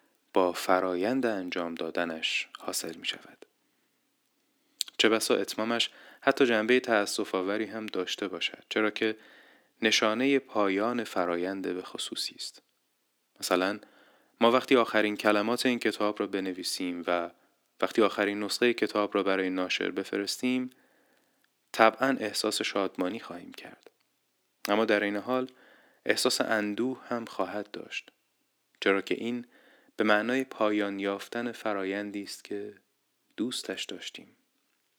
با فرایند انجام دادنش حاصل می شود. چه بسا اتمامش حتی جنبه تأصف هم داشته باشد چرا که نشانه پایان فرایند به خصوصی است. مثلا ما وقتی آخرین کلمات این کتاب را بنویسیم و وقتی آخرین نسخه کتاب را برای ناشر بفرستیم طبعا احساس شادمانی خواهیم کرد. اما در این حال احساس اندوه هم خواهد داشت چرا که این به معنای پایان یافتن فرایندی است که دوستش داشتیم